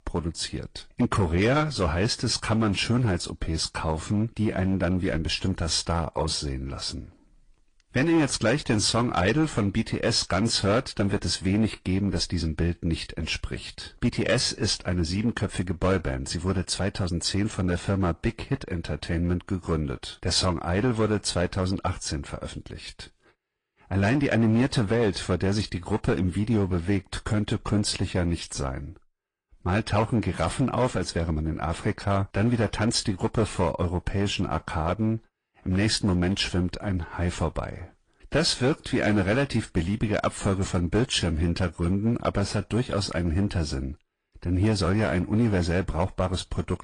produziert. In Korea, so heißt es, kann man Schönheits-OPs kaufen, die einen dann wie ein bestimmter Star aussehen lassen. Wenn ihr jetzt gleich den Song Idol von BTS ganz hört, dann wird es wenig geben, das diesem Bild nicht entspricht. BTS ist eine siebenköpfige Boyband. Sie wurde 2010 von der Firma Big Hit Entertainment gegründet. Der Song Idol wurde 2018 veröffentlicht. Allein die animierte Welt, vor der sich die Gruppe im Video bewegt, könnte künstlicher nicht sein. Mal tauchen Giraffen auf, als wäre man in Afrika, dann wieder tanzt die Gruppe vor europäischen Arkaden, im nächsten moment schwimmt ein hai vorbei das wirkt wie eine relativ beliebige abfolge von bildschirmhintergründen aber es hat durchaus einen hintersinn denn hier soll ja ein universell brauchbares